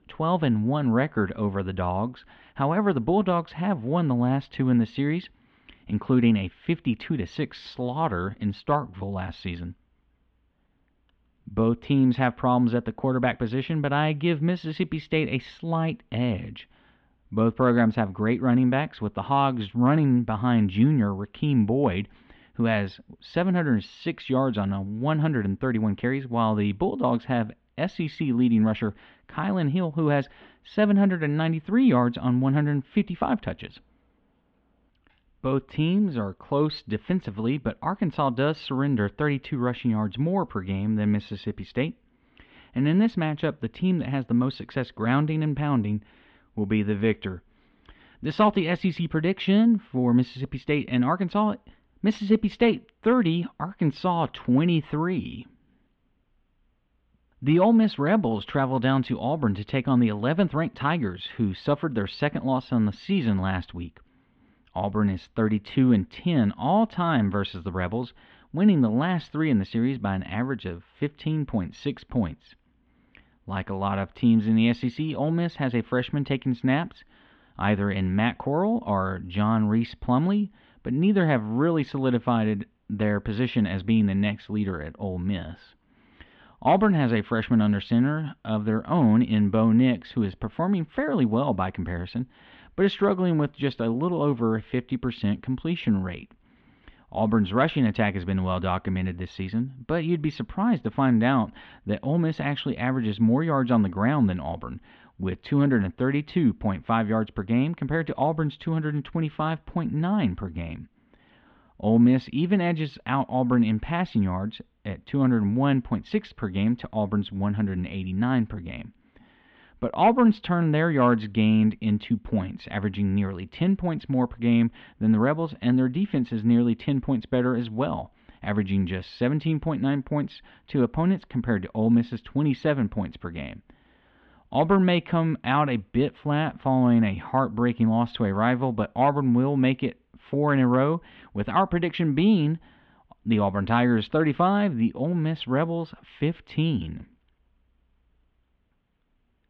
16-12-1 record over the Dogs. However, the Bulldogs have won the last 2 in the series, including a 52-6 slaughter in Starkville last season. Both teams have problems at the quarterback position, but I give Mississippi State a slight edge. Both programs have great running backs, with the Hogs running behind junior Rakeem Boyd, who has 706 yards on a 131 carries, while the Bulldogs have SEC leading rusher Kylan Hill, who has 793 yards on 155 touches. Both teams are close defensively, but Arkansas does surrender 32 rushing yards more per game than Mississippi State. And in this matchup, the team that has the most success grounding and pounding will be the victor. The salty SEC prediction for Mississippi State and Arkansas Mississippi State 30, Arkansas 23. The Ole Miss Rebels travel down to Auburn to take on the 11th ranked Tigers, who suffered their second loss on the season last week. Auburn is 32 and 10 all time versus the Rebels, winning the last three in the series by an average of 15.6 points. Like a lot of teams in the SEC, Ole Miss has a freshman taking snaps, either in Matt Corral or John Reese Plumley, but neither have really solidified their position as being the next leader at Ole Miss. Auburn has a freshman under center of their own in Bo Nix, who is performing fairly well by comparison, but is struggling with just a little over a 50% completion rate. Auburn's rushing attack has been well documented this season, but you'd be surprised to find out that Ole Miss actually averages more yards on the ground than Auburn, with 232.5 yards per game compared to Auburn's 225.9 per game. Ole Miss even edges out Auburn in passing yards at 201.6 per game to Auburn's 189 per game. But Auburn's turn their yards gained into points, averaging nearly 10 points more per game than the Rebels and their defense is nearly 10 points better as well, averaging just 17.9 points to opponents compared to Ole Miss's 27 points per game. Auburn may come out a bit flat following a heartbreaking loss to a rival, but Auburn will make it Four in a row, with our prediction being the Auburn Tigers 35, the Ole Miss Rebels 15.